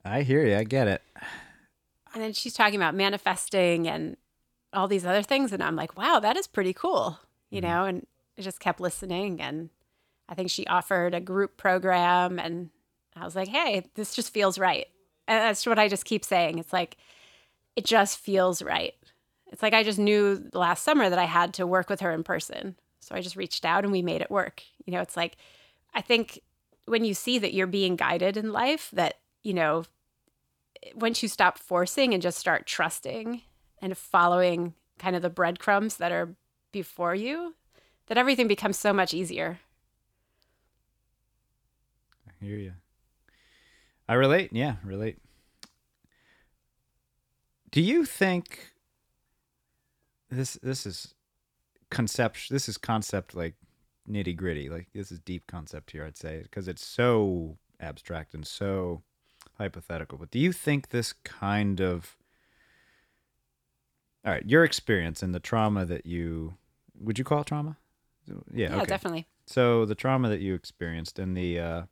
i hear you i get it and then she's talking about manifesting and all these other things and i'm like wow that is pretty cool you know and i just kept listening and i think she offered a group program and i was like hey this just feels right and that's what i just keep saying it's like it just feels right it's like i just knew last summer that i had to work with her in person so i just reached out and we made it work you know it's like i think when you see that you're being guided in life that you know once you stop forcing and just start trusting and following kind of the breadcrumbs that are before you that everything becomes so much easier i hear you i relate yeah relate do you think this this is concept this is concept like nitty gritty like this is deep concept here i'd say because it's so abstract and so Hypothetical, but do you think this kind of all right, your experience and the trauma that you would you call it trauma? Yeah, yeah okay. definitely. So, the trauma that you experienced and the